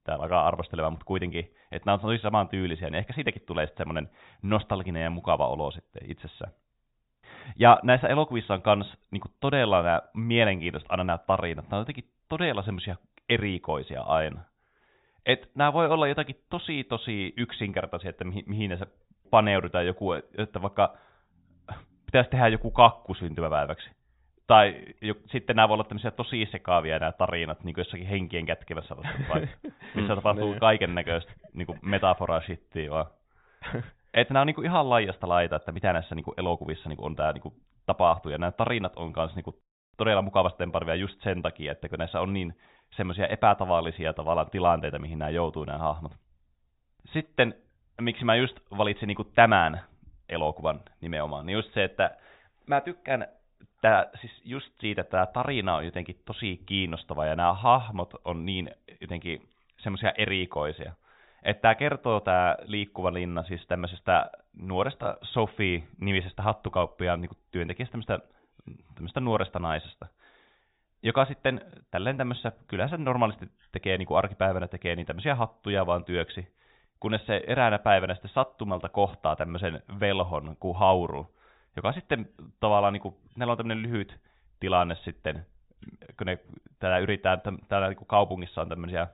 täällä alkaa arvostelemaan, mutta kuitenkin, että nämä on tosi saman tyylisiä, niin ehkä siitäkin tulee sitten semmoinen nostalginen ja mukava olo sitten itsessä. Ja näissä elokuvissa on myös niin todella nämä mielenkiintoiset aina nämä tarinat. Nämä on jotenkin todella semmoisia erikoisia aina. Että nämä voi olla jotakin tosi, tosi yksinkertaisia, että mihin, mihin ne sä paneudutaan joku, että vaikka pitäisi tehdä joku kakku syntymäpäiväksi. Tai jo, sitten nämä voi olla tosi sekaavia nämä tarinat, niin kuin jossakin henkien kätkevässä vaiheessa. Vai missä tapahtuu kaiken näköistä niin kuin metaforaa vaan. Että nämä on niin ihan laajasta laita, että mitä näissä elokuvissa on tämä tapahtuu. Ja nämä tarinat on myös todella mukavasti temparvia just sen takia, että kun näissä on niin semmoisia epätavallisia tavallaan tilanteita, mihin nämä joutuu nämä hahmot. Sitten miksi mä just valitsin niinku tämän elokuvan nimenomaan, niin just se, että mä tykkään tää, siis just siitä, että tämä tarina on jotenkin tosi kiinnostava ja nämä hahmot on niin jotenkin semmoisia erikoisia. Tämä kertoo tämä liikkuva linna siis tämmöisestä nuoresta Sofi-nimisestä hattukauppia niinku työntekijästä tämmöistä, nuoresta naisesta, joka sitten tälleen tämmöisessä kylässä normaalisti tekee niinku arkipäivänä tekee niin tämmöisiä hattuja vaan työksi kunnes se eräänä päivänä sitten sattumalta kohtaa tämmöisen velhon niin kuin hauru, joka sitten tavallaan, neillä niin on tämmöinen lyhyt tilanne sitten, kun ne yrittää, täällä niin kaupungissa on tämmöisiä,